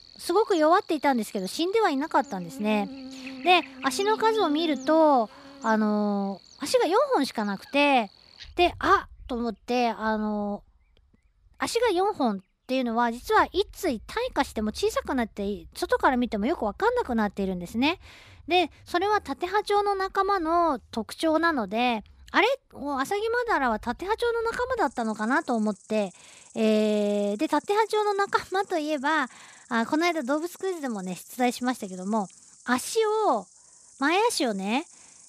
すごく弱っていたんですけど、死んではいなかったんですね。で、足の数を見ると、あのー、足が4本しかなくてであと思って。あのー、足が4本っていうのは実はいつ退化しても小さくなって外から見てもよくわかんなくなっているんですね。で、それは縦波長の仲間の特徴なので。あれもうアサギマダラはタテハチョウの仲間だったのかなと思って、えー、でタテハチョウの仲間といえばあこの間「動物クイズ」でもね出題しましたけども足を前足をね